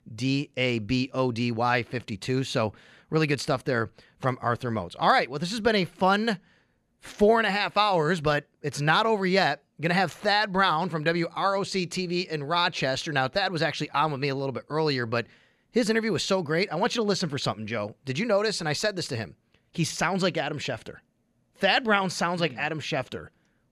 D-A-B-O-D-Y 52. So really good stuff there from Arthur Motes. All right, well, this has been a fun four and a half hours, but it's not over yet. Going to have Thad Brown from WROC-TV in Rochester. Now, Thad was actually on with me a little bit earlier, but... His interview was so great. I want you to listen for something, Joe. Did you notice? And I said this to him. He sounds like Adam Schefter. Thad Brown sounds like Adam Schefter